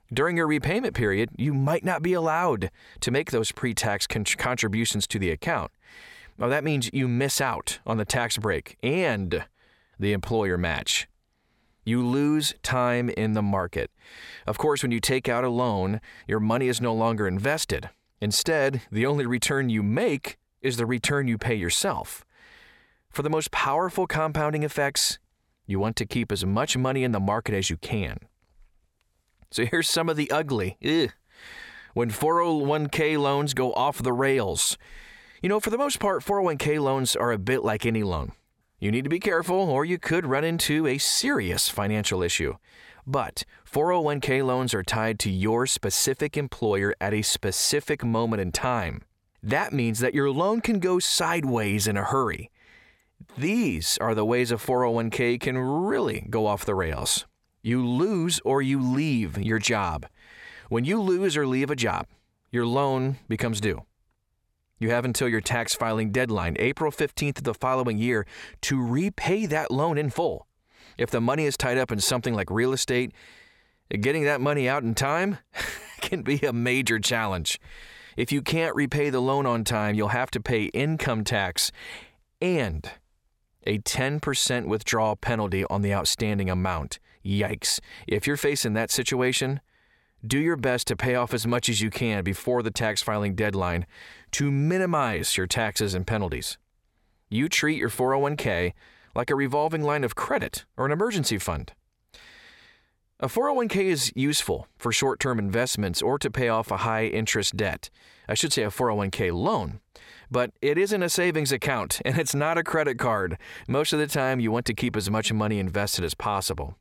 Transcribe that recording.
during your repayment period, you might not be allowed to make those pre-tax con- contributions to the account. Now well, that means you miss out on the tax break and the employer match. You lose time in the market. Of course, when you take out a loan, your money is no longer invested. Instead, the only return you make is the return you pay yourself. For the most powerful compounding effects, you want to keep as much money in the market as you can. So here's some of the ugly. Ugh. When 401k loans go off the rails. You know, for the most part, 401k loans are a bit like any loan. You need to be careful or you could run into a serious financial issue. But 401k loans are tied to your specific employer at a specific moment in time. That means that your loan can go sideways in a hurry. These are the ways a 401k can really go off the rails. You lose or you leave your job. When you lose or leave a job, your loan becomes due. You have until your tax filing deadline, April 15th of the following year, to repay that loan in full. If the money is tied up in something like real estate, getting that money out in time can be a major challenge. If you can't repay the loan on time, you'll have to pay income tax and a 10% withdrawal penalty on the outstanding amount. Yikes! If you're facing that situation, do your best to pay off as much as you can before the tax filing deadline to minimize your taxes and penalties. You treat your 401k like a revolving line of credit or an emergency fund a 401k is useful for short-term investments or to pay off a high-interest debt i should say a 401k loan but it isn't a savings account and it's not a credit card most of the time you want to keep as much money invested as possible